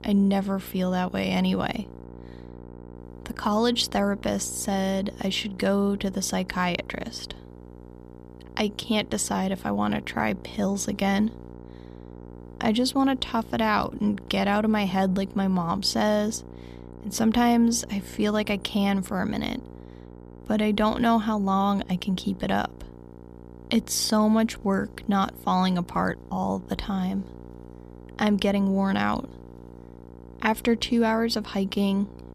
I never feel that way anyway. The college therapist said I should go to the psychiatrist. I can't decide if I want to try pills again. I just want to tough it out and get out of my head like my mom says. And sometimes I feel like I can for a minute, but I don't know how long I can keep it up. It's so much work not falling apart all the time. I'm getting worn out. After two hours of hiking,